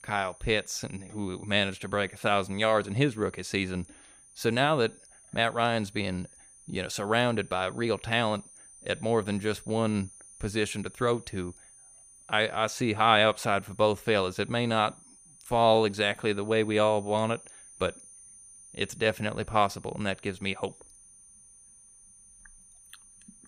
Kyle Pitts and who managed to break a thousand yards in his rookie season. So now that Matt Ryan's being, you know, surrounded by real talent at more than just one position to throw to, I, I see high upside for both fellas. It may not fall exactly the way we all want it, but it's definitely possible and that gives me hope.